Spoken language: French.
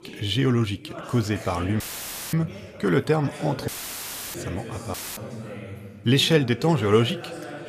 géologique causée par l'humain lui-même que le terme anthropocène récemment apparu. L'échelle des temps géologiques